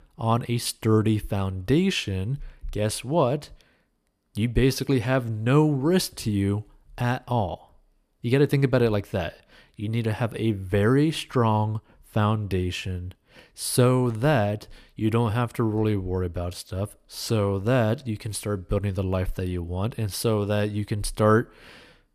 on a sturdy foundation, guess what, you basically have no risk to you at all. You got to think about it like that. You need to have a very strong Foundation so that you don't have to really worry about stuff, so that you can start building the life that you want, and so that you can start